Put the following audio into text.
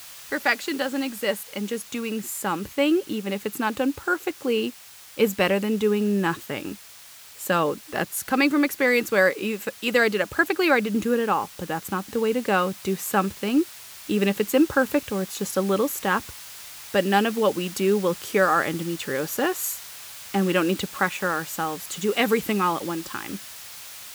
Perfection doesn't exist, and just doing something, even if it's not done perfectly, is better than doing nothing. So, that's coming from experience where either I did it perfectly or I didn't do it at all, but that's not the way to go. Do something, even if it's imperfect or it's just a little step, but none of what we do will cure our endometriosis, and we don't need to pressure ourselves to do everything all at one time.